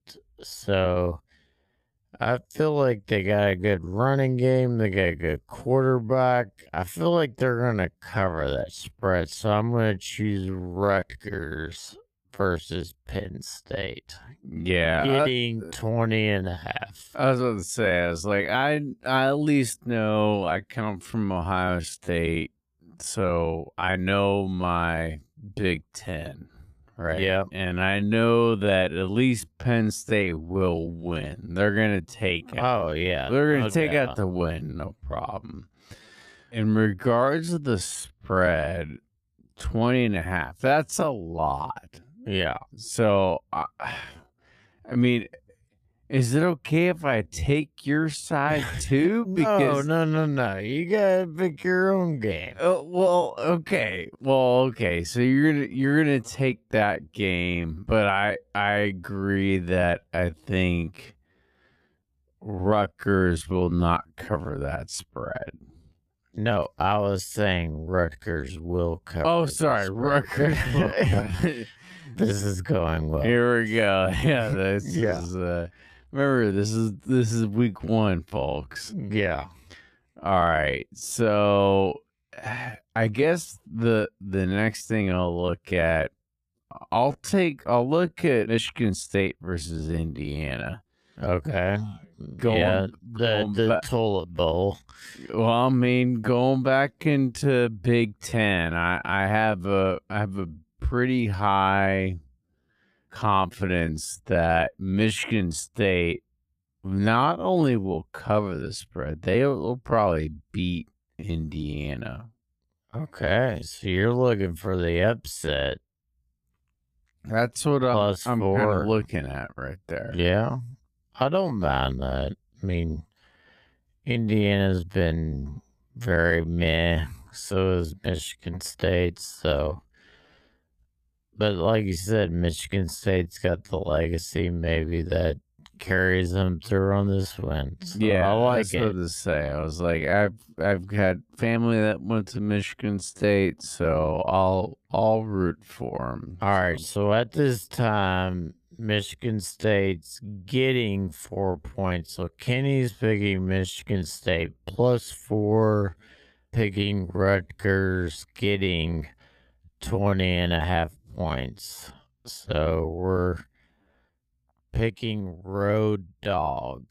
So I feel like they got a good running game. They got a good quarterback. I feel like they're going to cover that spread. So I'm going to choose Rutgers versus Penn State. Yeah. Getting I, 20 and a half. I was going to say, I was like, I, I at least know I come from Ohio State. So I know my Big Ten. Right. Yep. And I know that at least Penn State will win. They're going to take out. Oh, yeah. They're going to take down. out the win. No problem. In regards to the spread, 20 and a half. That's a lot. Yeah. So, I, I mean, is it okay if I take your side too? Because no, no, no, no. You gotta pick your own game. Uh, well, okay. Well, okay. So you're gonna, you're gonna take that game, but I, I agree that I think Rutgers will not cover that spread. No, I was saying Rutgers will cover. Oh, sorry, spread. Rutgers. this is going well. Here we go. Yeah, this yeah. Is, uh, Remember, this is this is week one, folks. Yeah. All right. So I guess the, the next thing I'll look at, I'll take i look at Michigan State versus Indiana. Okay. Uh, going, yeah, the, going the, ba- the Toilet Bowl. Well, I mean, going back into Big Ten, I, I have a, I have a pretty high confidence that Michigan State not only will cover the spread, they will probably beat Indiana. Okay. So you're looking for the upset. That's what plus I'm, I'm kind of looking at right there. Yeah. I don't mind that. I mean, Indiana's been very meh. So is Michigan State. So, but like you said, Michigan State's got the legacy. Maybe that carries them through on this win. So yeah. I was like what to say, I was like, I've got I've family that went to Michigan State. So I'll, I'll root for them. All so. right. So at this time, Michigan State's getting four points. So Kenny's picking Michigan State plus four, picking Rutgers getting 20 and a half points. So we're picking road